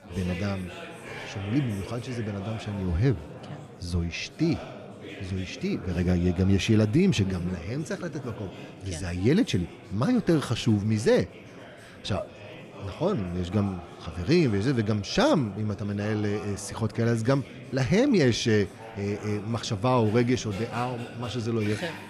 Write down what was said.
אדם שמולי, במיוחד שזה בן אדם שאני אוהב. כן. זו אשתי, זו אשתי. ורגע, גם יש ילדים שגם להם צריך לתת מקום, וזה כן. הילד שלי, מה יותר חשוב מזה? עכשיו... נכון, יש גם חברים, יש זה, וגם שם, אם אתה מנהל אה, אה, שיחות כאלה, אז גם להם יש אה, אה, אה, מחשבה או רגש או דעה או מה שזה לא אחר. יהיה.